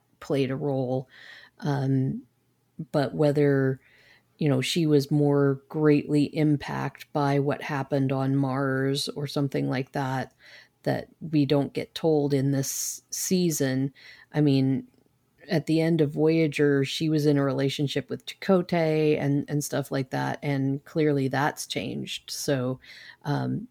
played a role, um, but whether you know she was more greatly impacted by what happened on mars or something like that that we don't get told in this season i mean at the end of voyager she was in a relationship with chakotay and, and stuff like that and clearly that's changed so um,